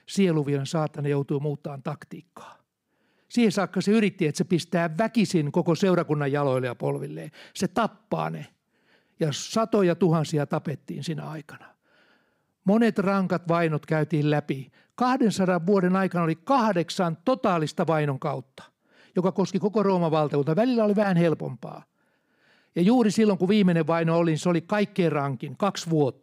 sieluvien saatane joutui muuttaa taktiikkaa. Siihen saakka se yritti, että se pistää väkisin koko seurakunnan jaloille ja polvilleen. Se tappaa ne. Ja satoja tuhansia tapettiin siinä aikana. Monet rankat vainot käytiin läpi. 200 vuoden aikana oli kahdeksan totaalista vainon kautta, joka koski koko Rooman mutta Välillä oli vähän helpompaa. Ja juuri silloin, kun viimeinen vaino oli, niin se oli kaikkein rankin. Kaksi